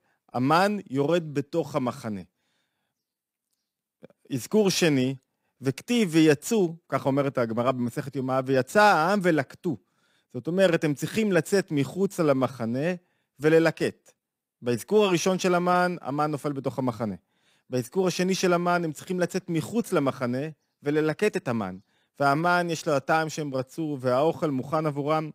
המן יורד בתוך המחנה. אזכור שני, "וכתיב ויצאו", כך אומרת הגמרא במסכת יומאיו, "ויצא העם ולקטו". זאת אומרת, הם צריכים לצאת מחוץ על המחנה וללקט. באזכור הראשון של המן, המן נופל בתוך המחנה. באזכור השני של המן הם צריכים לצאת מחוץ למחנה וללקט את המן. והמן, יש לו הטעם שהם רצו, והאוכל מוכן עבורם.